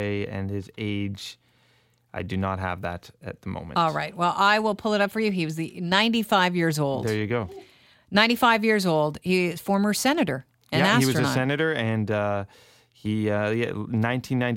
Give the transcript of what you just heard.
and his age, I do not have that at the moment. All right. Well, I will pull it up for you. He was the, 95 years old. There you go. Ninety-five years old, he is former senator and yeah, astronaut. he was a senator, and uh, he, uh, yeah, nineteen